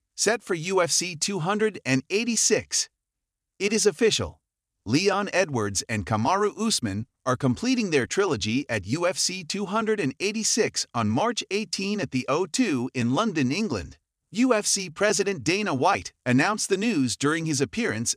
set for UFC 286. It is official. Leon Edwards and Kamaru Usman are completing their trilogy at UFC 286 on March 18 at the O2 in London, England. UFC President Dana White announced the news during his appearance